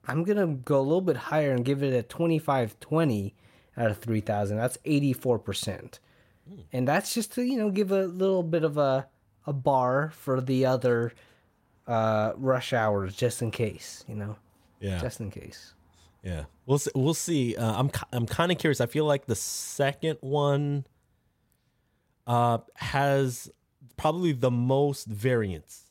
I'm gonna go a little bit higher and give it a twenty-five twenty out of three thousand. That's eighty-four percent, mm. and that's just to you know give a little bit of a a bar for the other. Uh, rush hours, just in case, you know. Yeah. Just in case. Yeah. We'll see. We'll see. Uh, I'm I'm kind of curious. I feel like the second one uh, has probably the most variants.